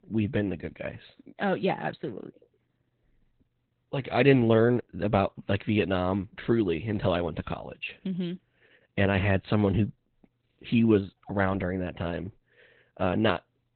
we've been the good guys. Oh yeah, absolutely. Like I didn't learn about like Vietnam truly until I went to college, mm-hmm. and I had someone who he was around during that time, uh, not